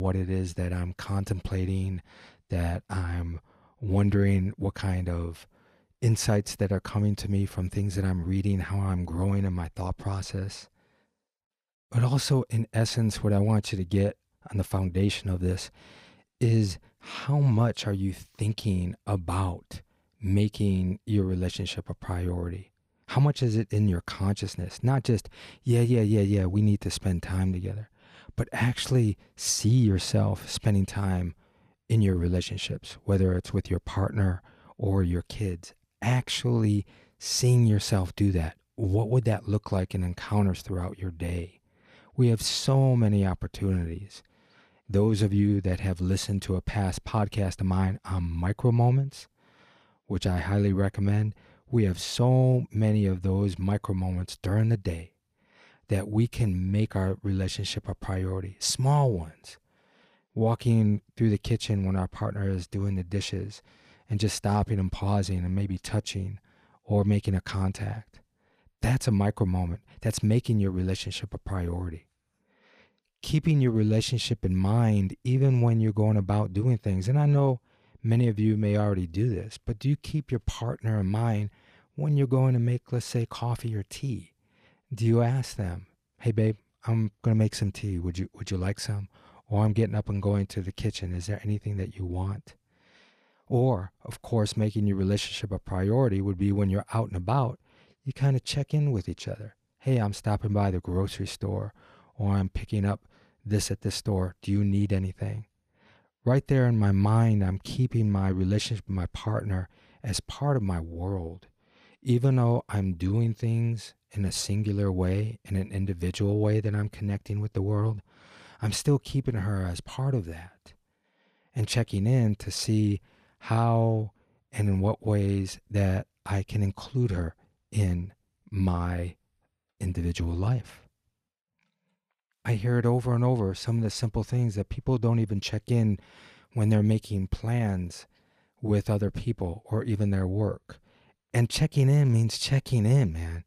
it is that I'm contemplating, that I'm wondering what kind of insights that are coming to me from things that I'm reading, how I'm growing in my thought process. But also, in essence, what I want you to get on the foundation of this is how much are you thinking about making your relationship a priority? How much is it in your consciousness? Not just, yeah, yeah, yeah, yeah, we need to spend time together, but actually see yourself spending time in your relationships, whether it's with your partner or your kids. Actually seeing yourself do that. What would that look like in encounters throughout your day? We have so many opportunities. Those of you that have listened to a past podcast of mine on micro moments, which I highly recommend. We have so many of those micro moments during the day that we can make our relationship a priority. Small ones, walking through the kitchen when our partner is doing the dishes and just stopping and pausing and maybe touching or making a contact. That's a micro moment that's making your relationship a priority. Keeping your relationship in mind, even when you're going about doing things. And I know. Many of you may already do this, but do you keep your partner in mind when you're going to make, let's say, coffee or tea? Do you ask them, Hey babe, I'm gonna make some tea. Would you would you like some? Or I'm getting up and going to the kitchen. Is there anything that you want? Or of course making your relationship a priority would be when you're out and about, you kind of check in with each other. Hey, I'm stopping by the grocery store or I'm picking up this at this store. Do you need anything? Right there in my mind, I'm keeping my relationship with my partner as part of my world. Even though I'm doing things in a singular way, in an individual way that I'm connecting with the world, I'm still keeping her as part of that and checking in to see how and in what ways that I can include her in my individual life. I hear it over and over some of the simple things that people don't even check in when they're making plans with other people or even their work. And checking in means checking in, man.